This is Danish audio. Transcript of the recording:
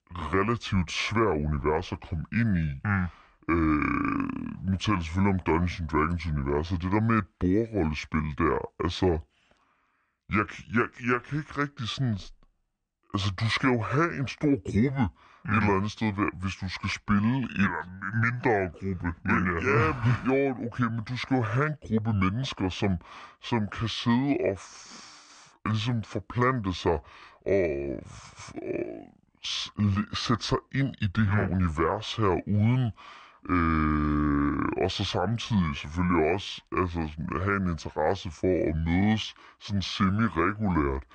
relativt svært univers at komme ind i. Mm. Øh, nu taler jeg selvfølgelig om Dungeons Dragons univers, det der med et bordrollespil der, altså... Jeg, jeg, jeg kan ikke rigtig sådan... Altså, du skal jo have en stor gruppe mm. et eller andet sted, hvis du skal spille en et... mindre gruppe, men jeg. ja. ja jo, okay, men du skal jo have en gruppe mennesker, som, som kan sidde og... F- ligesom forplante sig og, og sætte sig ind i det her mm. univers her, uden øh, og så samtidig selvfølgelig også altså, have en interesse for at mødes sådan semi-regulært.